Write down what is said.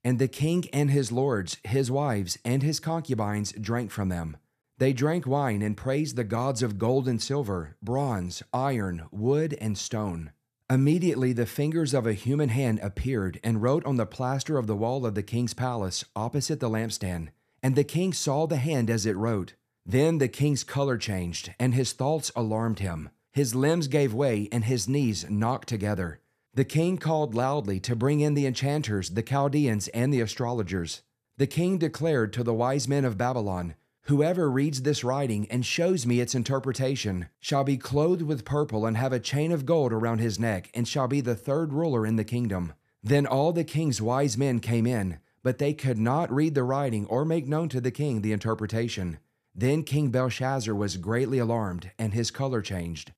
and the king and his lords, his wives, and his concubines drank from them. They drank wine and praised the gods of gold and silver, bronze, iron, wood, and stone. Immediately, the fingers of a human hand appeared and wrote on the plaster of the wall of the king's palace opposite the lampstand, and the king saw the hand as it wrote. Then the king's color changed, and his thoughts alarmed him. His limbs gave way, and his knees knocked together. The king called loudly to bring in the enchanters, the Chaldeans, and the astrologers. The king declared to the wise men of Babylon, Whoever reads this writing and shows me its interpretation shall be clothed with purple and have a chain of gold around his neck and shall be the third ruler in the kingdom. Then all the king's wise men came in, but they could not read the writing or make known to the king the interpretation. Then King Belshazzar was greatly alarmed, and his color changed,